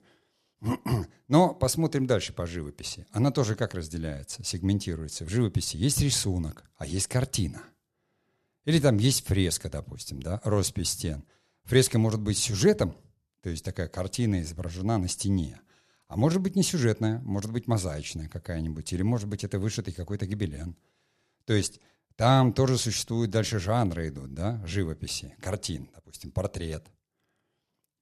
Но посмотрим дальше по живописи. Она тоже как разделяется, сегментируется. В живописи есть рисунок, а есть картина. Или там есть фреска, допустим, да? роспись стен. Фреска может быть сюжетом, то есть такая картина изображена на стене. А может быть не сюжетная, может быть, мозаичная какая-нибудь, или может быть это вышитый какой-то гибелен. То есть там тоже существуют дальше жанры идут, да, живописи, картин, допустим, портрет,